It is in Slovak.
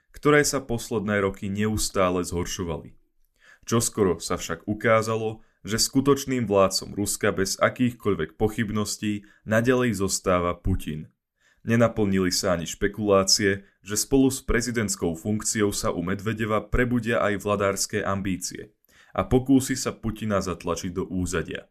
ktoré sa posledné roky neustále zhoršovali. Čo skoro sa však ukázalo, že skutočným vládcom Ruska bez akýchkoľvek pochybností nadalej zostáva Putin. Nenaplnili sa ani špekulácie, že spolu s prezidentskou funkciou sa u Medvedeva prebudia aj vladárske ambície a pokúsi sa Putina zatlačiť do úzadia.